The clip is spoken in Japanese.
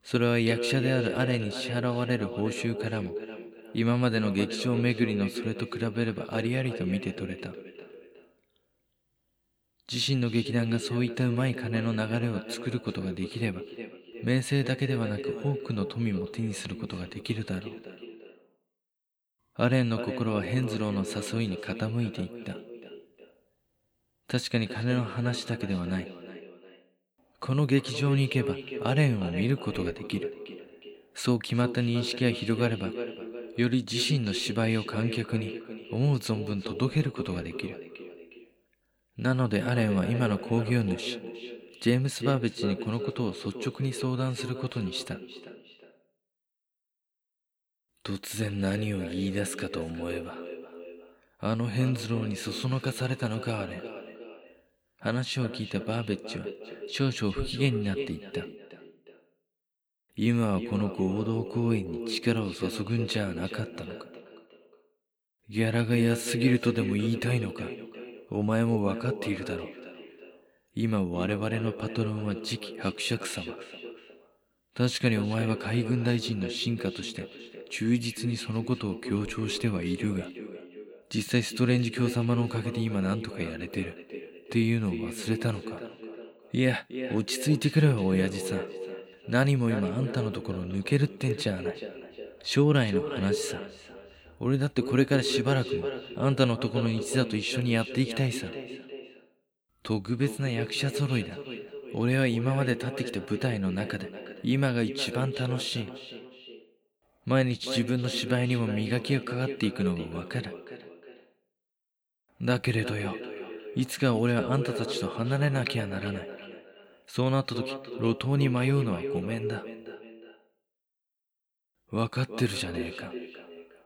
それは役者であるアレンに支払われる報酬からも、今までの劇場巡りのそれと比べればありありと見て取れた。自身の劇団がそういったうまい金の流れを作ることができれば、名声だけではなく多くの富も手にすることができるだろう。アレンの心はヘンズローの誘いに傾いていった。確かに金の話だけではない。この劇場に行けばアレンを見ることができる。そう決まった認識が広がれば、より自身の芝居を観客に思う存分届けることができる。なのでアレンは今の講義主、ジェームス・バーベッジにこのことを率直に相談することにした。突然何を言い出すかと思えば、あのヘンズローにそそのかされたのかアレン。話を聞いたバーベッジは少々不機嫌になっていった。今はこの合同公演に力を注ぐんじゃなかったのか。ギャラが安すぎるとでも言いたいのか。お前もわかっているだろう。今我々のパトロンは次期白爵様。確かにお前は海軍大臣の進化として忠実にそのことを強調してはいるが、実際ストレンジ教様のおかげで今なんとかやれてる。っていうのを忘れたのか。いや、落ち着いてくれは親父さん。何も今あんたのところ抜けるってんちゃない。将来の話さ。俺だってこれからしばらくもあんたのところに一座と一緒にやっていきたいさ。特別な役者揃いだ。俺は今まで立ってきた舞台の中で今が一番楽しい。毎日自分の芝居にも磨きがかかっていくのがわかる。だけれどよ、いつか俺はあんたたちと離れなきゃならない。そうなった時、路頭に迷うのはごめんだ。分かってるじゃねえか